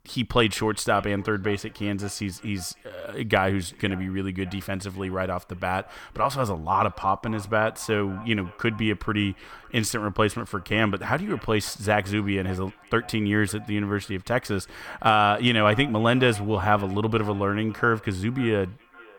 he played shortstop and third base at Kansas. He's he's a guy who's going to be really good defensively right off the bat, but also has a lot of pop in his bat. So you know, could be a pretty instant replacement for Cam. But how do you replace Zach Zubia in his 13 years at the University of Texas? Uh, you know, I think Melendez will have a little bit of a learning curve because Zubia